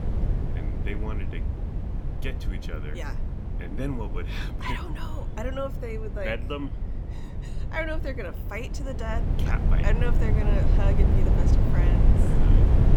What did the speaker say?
and they wanted to get to each other yeah and then what would happen i don't know i don't know if they would Bedlam. like bed them i don't know if they're gonna fight to the death cat fight i don't know if they're gonna hug and be the best of friends i know